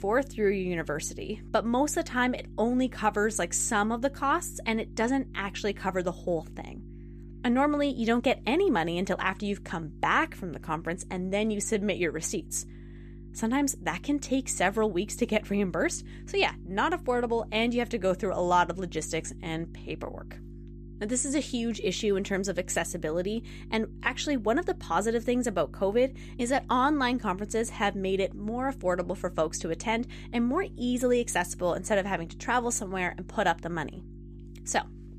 through your university, but most of the time it only covers like some of the costs and it doesn't actually cover the whole thing. And normally you don't get any money until after you've come back from the conference and then you submit your receipts. Sometimes that can take several weeks to get reimbursed. So yeah, not affordable and you have to go through a lot of logistics and paperwork. Now, this is a huge issue in terms of accessibility. And actually, one of the positive things about COVID is that online conferences have made it more affordable for folks to attend and more easily accessible instead of having to travel somewhere and put up the money. So